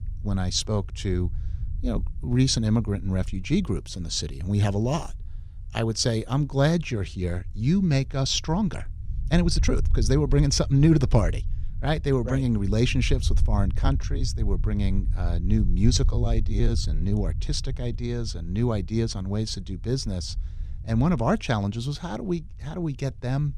when I spoke to, you know, recent immigrant and refugee groups in the city, and we have a lot. I would say, I'm glad you're here. You make us stronger and it was the truth because they were bringing something new to the party right they were right. bringing relationships with foreign countries they were bringing uh, new musical ideas and new artistic ideas and new ideas on ways to do business and one of our challenges was how do we how do we get them